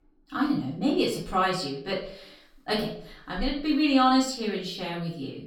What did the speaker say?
I don't know, maybe it surprised you, but okay, I'm going to be really honest here and share with you.